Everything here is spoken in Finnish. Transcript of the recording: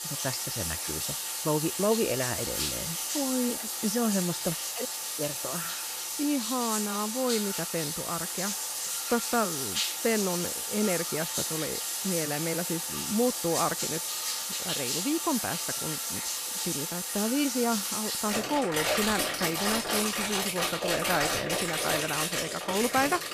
no tässä se näkyy se. Louhi, louhi elää edelleenkin. Oi. Se on semmoista kertoa. Ihanaa, voi mitä pentuarkea. Tuosta pennun energiasta tuli Mieleen. Meillä siis muuttuu arki nyt reilu viikon päästä, kun tilli täyttää viisi ja alkaa se koulu. Sinä päivänä, kun se viisi vuotta tulee täyteen, niin sinä päivänä on se eka koulupäivä,